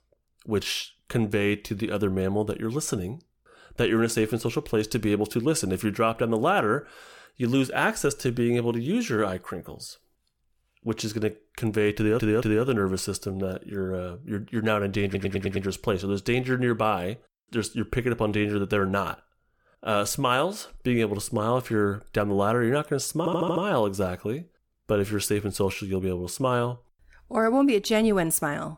which convey to the other mammal that you're listening that you're in a safe and social place to be able to listen if you drop down the ladder you lose access to being able to use your eye crinkles which is going to convey to the other nervous system that you're uh, you're, you're now in a dangerous place so there's danger nearby there's, you're picking up on danger that they're not. Uh, smiles, being able to smile. If you're down the ladder, you're not going to smile exactly. But if you're safe and social, you'll be able to smile. Or it won't be a genuine smile,